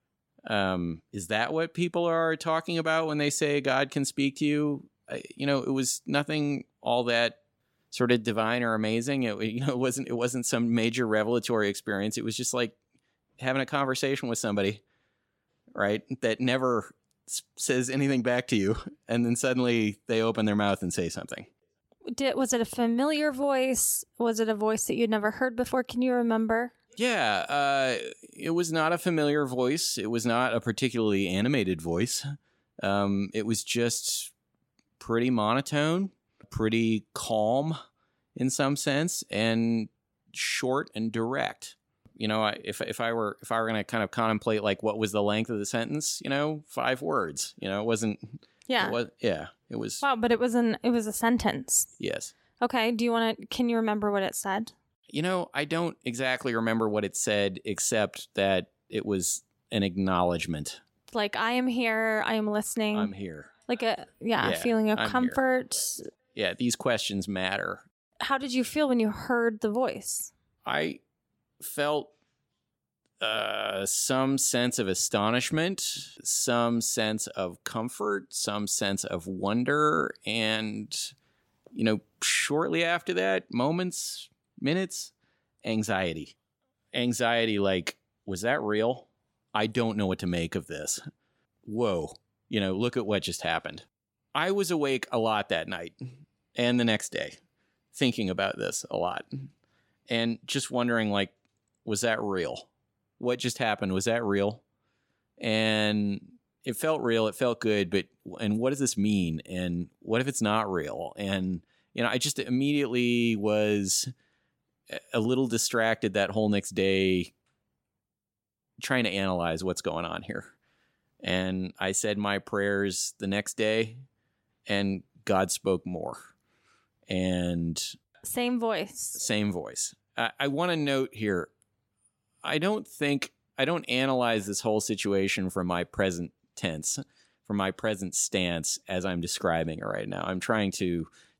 um is that what people are talking about when they say god can speak to you you know, it was nothing all that, sort of divine or amazing. It you know it wasn't it wasn't some major revelatory experience. It was just like having a conversation with somebody, right? That never says anything back to you, and then suddenly they open their mouth and say something. was it a familiar voice? Was it a voice that you'd never heard before? Can you remember? Yeah, uh, it was not a familiar voice. It was not a particularly animated voice. Um, it was just. Pretty monotone, pretty calm in some sense, and short and direct. You know, I, if, if I were if I were going to kind of contemplate like what was the length of the sentence, you know, five words, you know, it wasn't. Yeah. It was, yeah, it was. Wow, but it was an it was a sentence. Yes. OK, do you want to can you remember what it said? You know, I don't exactly remember what it said, except that it was an acknowledgement. Like I am here. I am listening. I'm here. Like a yeah, yeah feeling of I'm comfort. Here. Yeah, these questions matter. How did you feel when you heard the voice? I felt uh, some sense of astonishment, some sense of comfort, some sense of wonder, and you know, shortly after that, moments, minutes, anxiety, anxiety. Like, was that real? I don't know what to make of this. Whoa you know look at what just happened i was awake a lot that night and the next day thinking about this a lot and just wondering like was that real what just happened was that real and it felt real it felt good but and what does this mean and what if it's not real and you know i just immediately was a little distracted that whole next day trying to analyze what's going on here And I said my prayers the next day, and God spoke more. And same voice. Same voice. I want to note here I don't think, I don't analyze this whole situation from my present tense, from my present stance as I'm describing it right now. I'm trying to